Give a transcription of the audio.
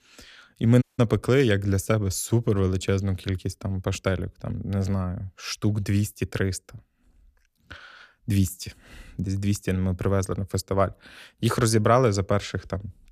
І ми напекли як для себе супервеличезну кількість там паштелів, там, не знаю, штук 200-300, 200, десь 200 ми привезли на фестиваль. Їх розібрали за перших там